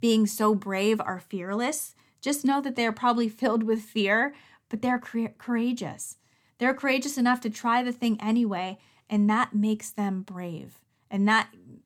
being so brave are fearless. Just know that they're probably filled with fear, but they're cre- courageous. They're courageous enough to try the thing anyway, and that makes them brave. And that